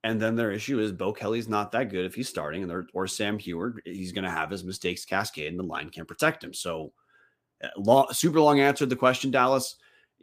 and then their issue is bo kelly's not that good if he's starting and or sam Heward. he's going to have his mistakes cascade and the line can't protect him so long, super long answer the question dallas